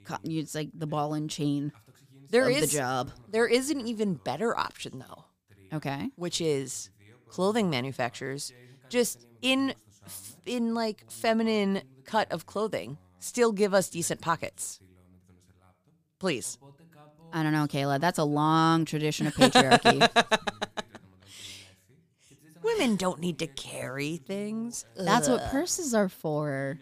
It's like the ball and chain. There of is the job. There is an even better option though. Okay. Which is clothing manufacturers just in in like feminine cut of clothing still give us decent pockets please i don't know kayla that's a long tradition of patriarchy women don't need to carry things Ugh. that's what purses are for